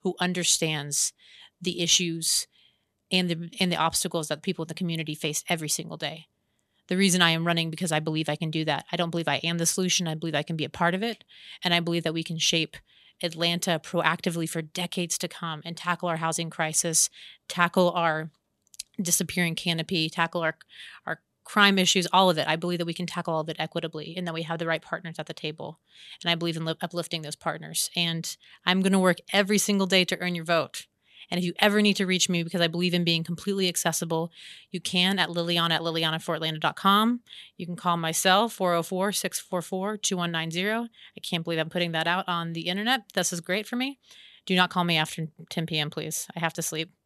who understands the issues and the and the obstacles that people in the community face every single day. The reason I am running because I believe I can do that. I don't believe I am the solution. I believe I can be a part of it and I believe that we can shape Atlanta proactively for decades to come and tackle our housing crisis, tackle our disappearing canopy, tackle our our crime issues, all of it. I believe that we can tackle all of it equitably and that we have the right partners at the table. And I believe in uplifting those partners and I'm going to work every single day to earn your vote. And if you ever need to reach me because I believe in being completely accessible, you can at Liliana at LilianaFortlanda.com. You can call myself, 404 644 2190. I can't believe I'm putting that out on the internet. This is great for me. Do not call me after 10 p.m., please. I have to sleep.